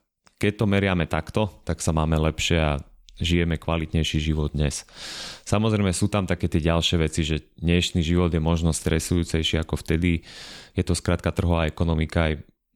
keď to meriame takto, tak sa máme lepšie a žijeme kvalitnejší život dnes. Samozrejme sú tam také tie ďalšie veci, že dnešný život je možno stresujúcejší ako vtedy. Je to skrátka trhová ekonomika aj